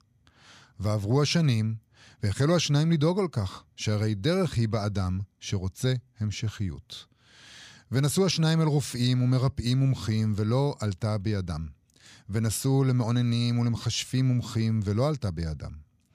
ועברו השנים, והחלו השניים לדאוג על כך, שהרי דרך היא באדם שרוצה המשכיות. ונסו השניים אל רופאים ומרפאים מומחים, ולא עלתה בידם. ונסו למאוננים ולמכשפים מומחים, ולא עלתה בידם.